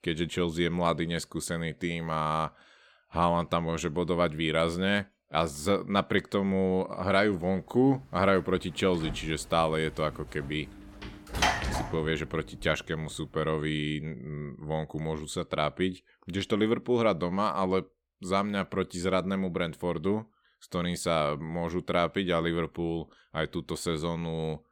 keďže Chelsea je mladý, neskúsený tým a Haaland tam môže bodovať výrazne. A z, napriek tomu hrajú vonku a hrajú proti Chelsea, čiže stále je to ako keby si povie, že proti ťažkému superovi vonku môžu sa trápiť, keďže to Liverpool hrá doma, ale za mňa proti zradnému Brentfordu, s ktorým sa môžu trápiť, a Liverpool aj túto sezónu